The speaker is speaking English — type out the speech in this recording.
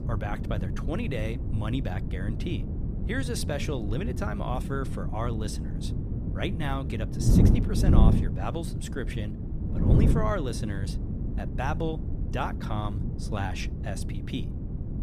are backed by their 20-day money-back guarantee. Here's a special limited-time offer for our listeners. Right now, get up to 60% off your Babel subscription, but only for our listeners, at babbel.com slash SPP.